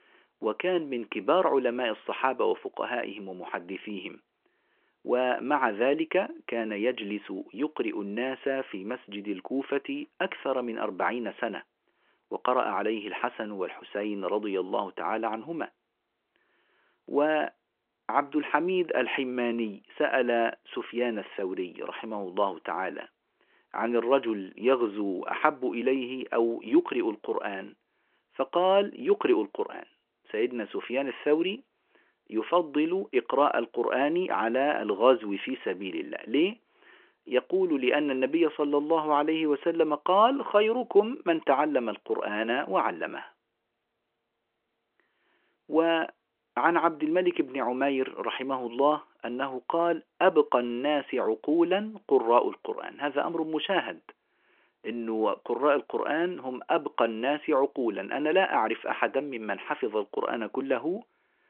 وكان من كبار علماء الصحابة وفقهائهم ومحدثيهم ومع ذلك كان يجلس يقرئ الناس في مسجد الكوفة أكثر من أربعين سنة وقرأ عليه الحسن والحسين رضي الله تعالى عنهما وعبد الحميد الحماني سأل سفيان الثوري رحمه الله تعالى عن الرجل يغزو أحب إليه أو يقرئ القرآن فقال يقرئ القرآن سيدنا سفيان الثوري يفضل اقراء القران على الغزو في سبيل الله، ليه؟ يقول لان النبي صلى الله عليه وسلم قال خيركم من تعلم القران وعلمه. وعن عبد الملك بن عمير رحمه الله انه قال ابقى الناس عقولا قراء القران، هذا امر مشاهد. ان قراء القران هم ابقى الناس عقولا انا لا اعرف احدا ممن حفظ القران كله